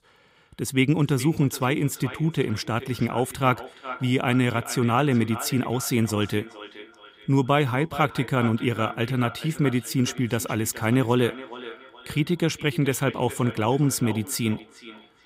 deswegen untersuchen zwei Institute im staatlichen Auftrag, wie eine rationale Medizin aussehen sollte. Nur bei Heilpraktikern und ihrer Alternativmedizin spielt das alles keine Rolle, Kritiker sprechen deshalb auch von Glaubensmedizin.